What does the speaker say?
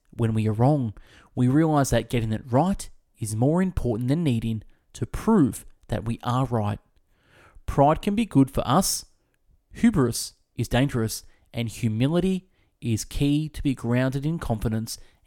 when we are wrong. We realize that getting it right is more important than needing to prove that we are right. Pride can be good for us, hubris is dangerous, and humility is key to be grounded in confidence